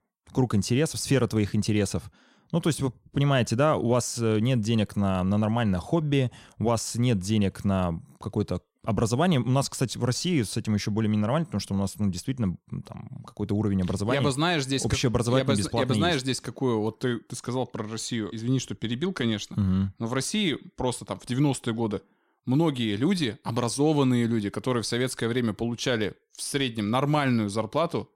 круг интересов, сфера твоих интересов, ну, то есть вы понимаете, да, у вас нет денег на, на нормальное хобби, у вас нет денег на какой-то Образование. У нас, кстати, в России с этим еще более менее нормально, потому что у нас ну, действительно там, какой-то уровень образования. Я бы знаешь, здесь, общий, как... я бы я бы знаешь, здесь какую. Вот ты, ты сказал про Россию. Извини, что перебил, конечно. Угу. Но в России, просто там в 90-е годы, многие люди, образованные люди, которые в советское время получали в среднем нормальную зарплату,